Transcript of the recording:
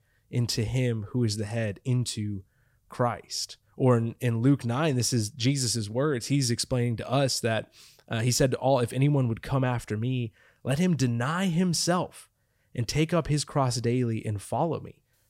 into him who is the head, into Christ. Or in, in Luke 9, this is Jesus's words. He's explaining to us that uh, he said to all, if anyone would come after me, let him deny himself and take up his cross daily and follow me.